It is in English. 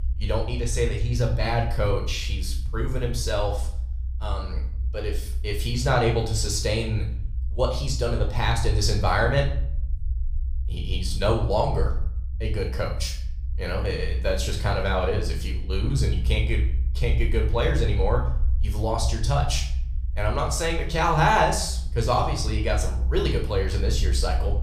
You don't need to say that he's a bad coach. He's proven himself. Um, but if if he's not able to sustain what he's done in the past in this environment, he, he's no longer a good coach. You know, it, that's just kind of how it is. If you lose and you can't get can't get good players anymore, you've lost your touch. And I'm not saying that Cal has, because obviously he got some really good players in this year's cycle.